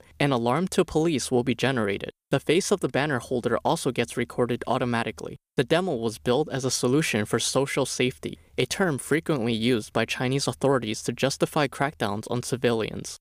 an alarm to police will be generated the face of the banner holder also gets recorded automatically the demo was built as a solution for social safety a term frequently used by chinese authorities to justify crackdowns on civilians